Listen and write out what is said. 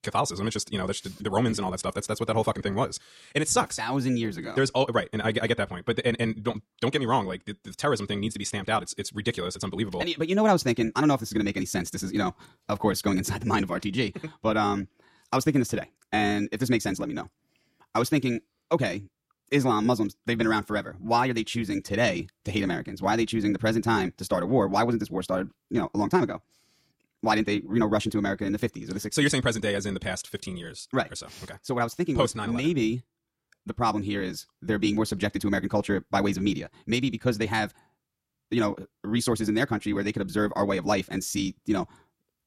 Catholicism—it's just you know that's the Romans and all that stuff. That's that's what that whole fucking thing was, and it sucks. A thousand years ago, there's all right, and I get, I get that point, but the, and, and don't don't get me wrong, like the, the terrorism thing needs to be stamped out. It's it's ridiculous. It's unbelievable. And he, but you know what I was thinking? I don't know if this is going to make any sense. This is you know, of course, going inside the mind of RTG. but um, I was thinking this today, and if this makes sense, let me know i was thinking okay islam muslims they've been around forever why are they choosing today to hate americans why are they choosing the present time to start a war why wasn't this war started you know a long time ago why didn't they you know rush into america in the 50s or the 60s so you're saying present day as in the past 15 years right or so okay so what i was thinking Post-9/11. was maybe the problem here is they're being more subjected to american culture by ways of media maybe because they have you know resources in their country where they could observe our way of life and see you know